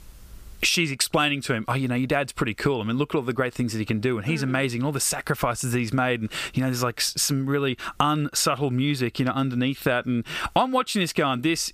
She's explaining to him, Oh, you know, your dad's pretty cool. I mean, look at all the great things that he can do, and he's mm-hmm. amazing, all the sacrifices he's made. And, you know, there's like some really unsubtle music, you know, underneath that. And I'm watching this going, This